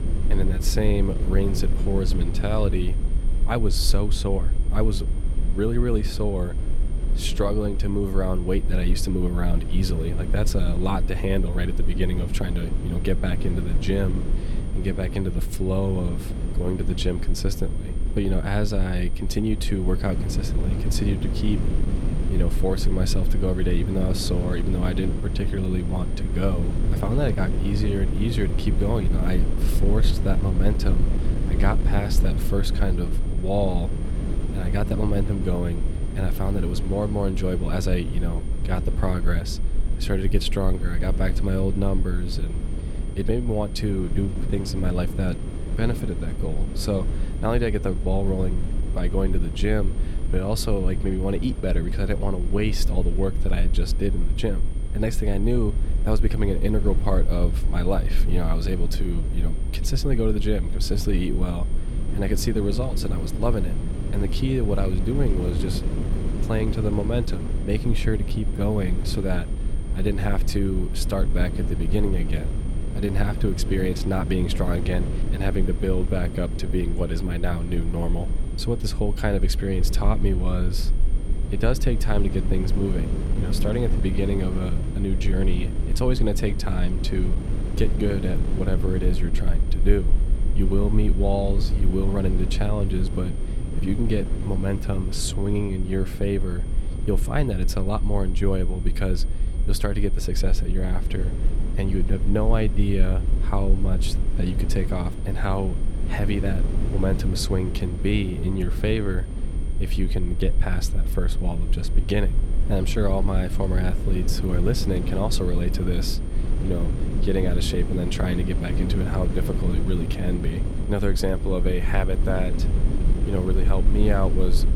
And in that same rains it pours mentality, I was so sore. I was really really sore. Struggling to move around weight that I used to move around easily. Like that's a lot to handle right at the beginning of trying to, you know, get back into the gym and get back into the flow of going to the gym consistently. But, you know, as I continued to work out consistently, I continued to keep, you know, forcing myself to go every day, even though I was sore, even though I didn't particularly want to go, I found that it got easier and easier to keep going. You know, I forced that momentum. I got past that first kind of wall. And I got that momentum going and I found that it was more and more enjoyable as I, you know, got the progress. I started to get stronger. I got back to my old numbers. And it made me want to do things in my life that benefited that goal. So not only did I get the ball rolling by going to the gym, but it also like made me want to eat better because I didn't want to waste all the work that I had just did in the gym. And next thing I knew, that was becoming an integral part of my life. You know, I was able to, you know, consistently go to the gym, consistently eat well, and I could see the results and I was loving it and the key to what i was doing was just playing to the momentum making sure to keep going so that i didn't have to start back at the beginning again i didn't have to experience not being strong again and having to build back up to being what is my now new normal so what this whole kind of experience taught me was it does take time to get things moving you know starting at the beginning of a, a new journey it's always going to take time to get good at whatever it is you're trying to do you will meet walls you will run into challenges but if you can get momentum swinging in your favor, you'll find that it's a lot more enjoyable because you'll start to get the success that you're after and you'd have no idea how much that you could take off and how heavy that momentum swing can be in your favor if you can get past that first wall of just beginning. And I'm sure all my former athletes who are listening can also relate to this, you know, getting out of shape and then trying to get back into it how difficult it really can be. Another example of a habit that you know, really helped me out was